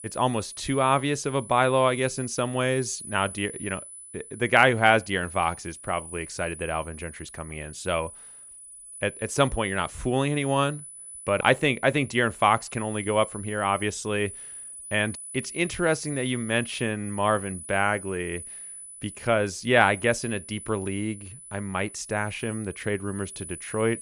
it's almost too obvious of a buy low, I guess in some ways. Now, you know, the guy who has De'Aaron Fox is probably excited that Alvin Gentry's coming in. So, at, at some point you're not fooling anyone but i think i think De'er and fox can only go up from here obviously and it's interesting that you mention marvin bagley because yeah i guess in a deeper league i might stash him the trade rumors to detroit